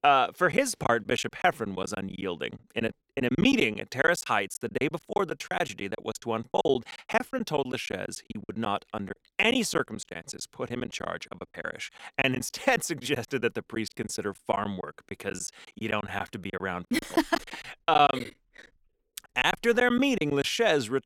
for his part, Bishop Heffron was unyielding. In a in a meeting at Terrace Heights the day before the tragedy that was to unfold, Heffron told Lachaise he would not, under any circumstances, put him in charge of a parish, and instead suggested that the priest consider farm work because you don't have to be around people. um, after their meeting, Lachaise